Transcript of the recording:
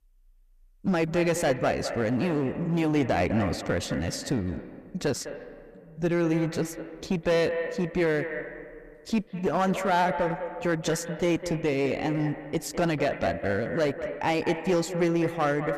my biggest advice for a new newly diagnosed person is to just literally just keep it keep your keep on track of your just day to day and it's gonna get better like i it feels really hard